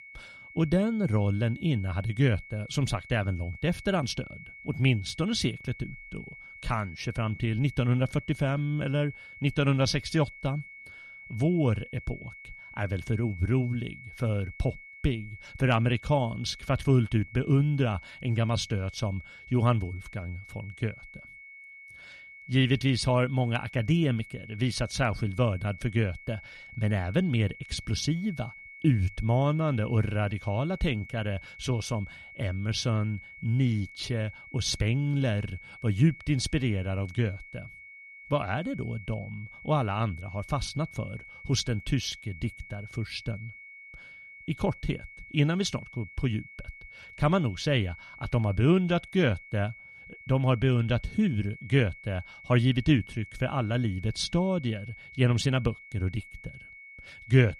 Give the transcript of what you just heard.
Och den rollen innehade hade Goethe som sagt även långt efter hans död, åtminstone seklet ut och kanske fram till 1945 eller 1968. Vår epok är väl för orolig för pop för amerikansk för att fullt ut beundra en gammal stöt som Johann Wolfgang von Goethe. Givetvis har många akademiker visat särskild vördnad för Goethe men även mer explosiva, utmanande och radikala tänkare såsom Emerson, Nietzsche och Spengler var djupt inspirerade av Goethe. Vad är det då de och alla andra har fastnat för hos den tyske försten? I korthet, innan vi snart går på djupet, kan man nog säga att de har, beundrat Goethe, de har beundrat hur Goethe har givit uttryck för alla livets stadier genom sina böcker och dikter.